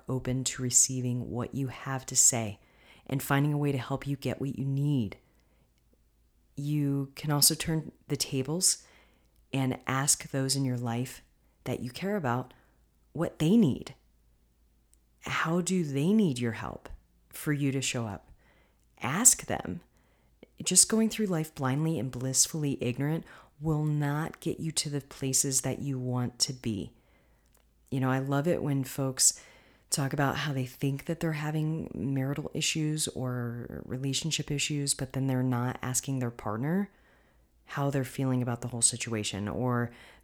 open to receiving what you have to say and finding a way to help you get what you need. You can also turn the tables and ask those in your life that you care about what they need. How do they need your help for you to show up? Ask them. Just going through life blindly and blissfully ignorant will not get you to the places that you want to be. You know, I love it when folks talk about how they think that they're having marital issues or relationship issues, but then they're not asking their partner how they're feeling about the whole situation or